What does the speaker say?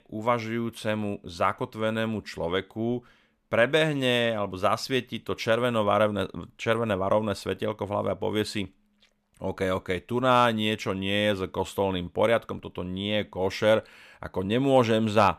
uvažujúcemu, zakotvenému človeku, prebehne alebo zasvieti to červené varovné, červené varovné svetelko v hlave a povie si OK, OK, tu na niečo nie je s kostolným poriadkom, toto nie je košer, ako nemôžem za